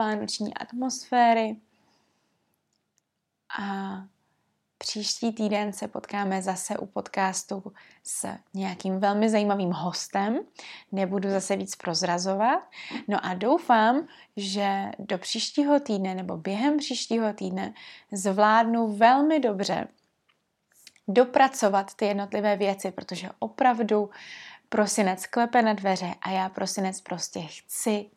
atmosféry a Příští týden se potkáme zase u podcastu s nějakým velmi zajímavým hostem. Nebudu zase víc prozrazovat. No a doufám, že do příštího týdne nebo během příštího týdne zvládnu velmi dobře dopracovat ty jednotlivé věci, protože opravdu. Prosinec klepe na dveře a já prosinec prostě chci